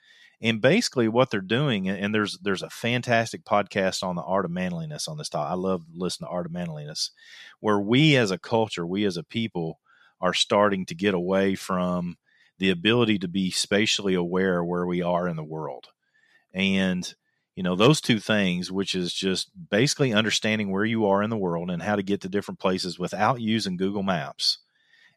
and basically what they're doing and there's there's a fantastic podcast on the art of manliness on this topic i love listening to art of manliness where we as a culture we as a people are starting to get away from the ability to be spatially aware where we are in the world and you know those two things which is just basically understanding where you are in the world and how to get to different places without using google maps